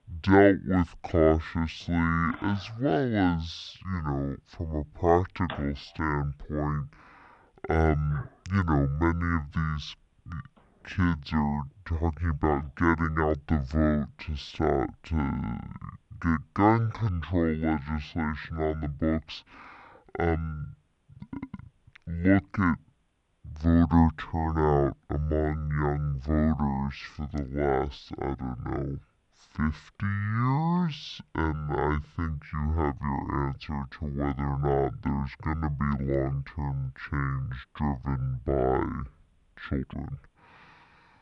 dealt with cautiously as well as you know from a practical standpoint, um, you know many of these kids are talking about getting out the vote to start to get gun control legislation on the books. Um, look at voter turnout among young voters for the last I don't know 50 years. and I think you have your answer to whether or not there's going to be long-term change driven by children.